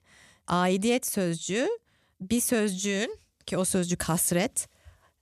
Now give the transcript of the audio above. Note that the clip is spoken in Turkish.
aidiyet sözcüğü bir sözcüğün ki o sözcük hasret.